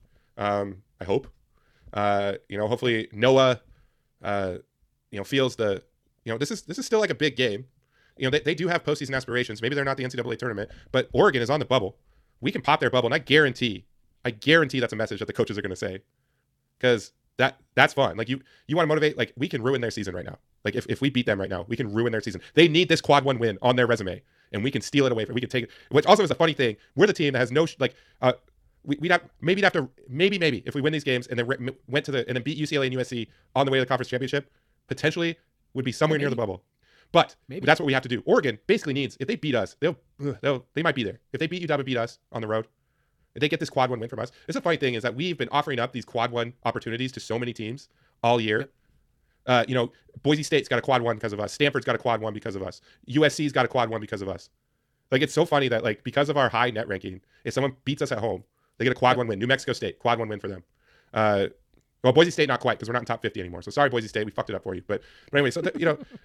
Um I hope. Uh you know, hopefully Noah uh you know feels the you know, this is this is still like a big game. You know, they, they do have postseason aspirations. Maybe they're not the NCAA tournament, but Oregon is on the bubble. We can pop their bubble, and I guarantee, I guarantee that's a message that the coaches are gonna say. Cause that that's fun. Like you you want to motivate, like we can ruin their season right now. Like if if we beat them right now, we can ruin their season. They need this quad one win on their resume, and we can steal it away. For, we could take it. Which also is a funny thing. We're the team that has no sh- like. Uh, we we'd have maybe would have to maybe maybe if we win these games and then re- m- went to the and then beat UCLA and USC on the way to the conference championship, potentially would be somewhere near the bubble, but. Maybe. that's what we have to do. Oregon basically needs if they beat us, they'll they'll they might be there if they beat UW and beat us on the road and they get this quad one win from us. It's a funny thing is that we've been offering up these quad one opportunities to so many teams all year. Yep. Uh, you know, Boise State's got a quad one because of us, Stanford's got a quad one because of us, USC's got a quad one because of us. Like it's so funny that like because of our high net ranking, if someone beats us at home, they get a quad yep. one win. New Mexico State quad one win for them. Uh, well Boise State not quite because we're not in top fifty anymore. So sorry Boise State, we fucked it up for you. But but anyway, so th- you know, uh,